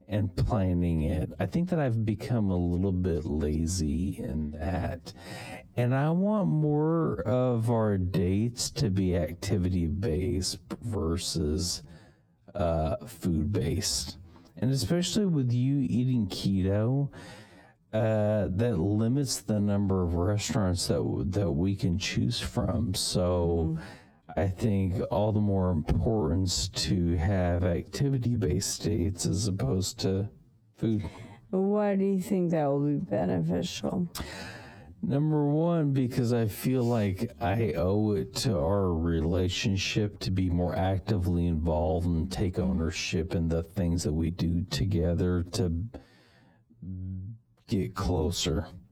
and planning it. I think that I've become a little bit lazy in that. And I want more of our dates to be activity based versus uh, food based. And especially with you eating keto. Uh, that limits the number of restaurants that that we can choose from. So mm-hmm. I think all the more importance to have activity based dates as opposed to food. And why do you think that will be beneficial? Number one, because I feel like I owe it to our relationship to be more actively involved and take ownership in the things that we do together to get closer.